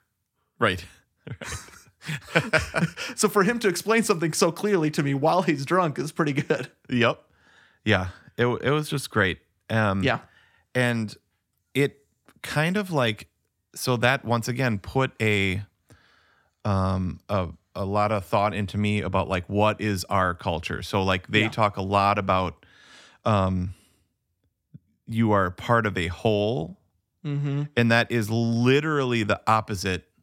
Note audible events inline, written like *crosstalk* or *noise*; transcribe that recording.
right, *laughs* right. *laughs* *laughs* *laughs* so for him to explain something so clearly to me while he's drunk is pretty good. Yep. Yeah. It, w- it was just great. Um, yeah. And it kind of like so that once again put a um a, a lot of thought into me about like what is our culture. So like they yeah. talk a lot about um you are part of a whole, mm-hmm. and that is literally the opposite.